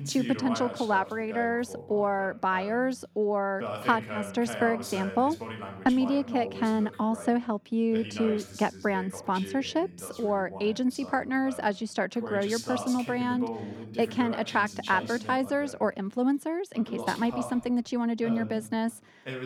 to potential collaborators or buyers or podcasters, for example. A media kit can also help you to get brand sponsorships or agency partners as you start to grow your personal brand. It can attract advertisers or influencers in case that might be something that you want to do in your business.